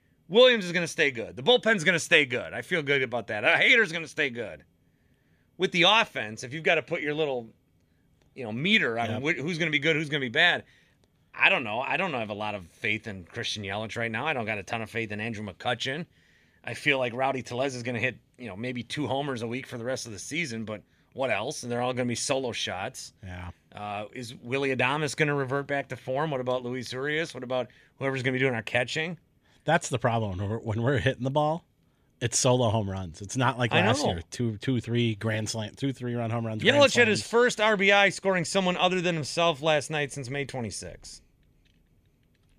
Williams is gonna stay good. The bullpen's gonna stay good. I feel good about that. A hater's gonna stay good. With the offense, if you've got to put your little, you know, meter on yep. who's gonna be good, who's gonna be bad, I don't know. I don't have a lot of faith in Christian Yelich right now. I don't got a ton of faith in Andrew McCutcheon. I feel like Rowdy Telez is gonna hit, you know, maybe two homers a week for the rest of the season, but what else? And they're all gonna be solo shots. Yeah. Uh, is Willie Adams going to revert back to form? What about Luis Urias? What about whoever's going to be doing our catching? That's the problem. When we're, when we're hitting the ball, it's solo home runs. It's not like I last know. year, two, two, three grand slant two, three run home runs. Yelich had his first RBI scoring someone other than himself last night since May 26.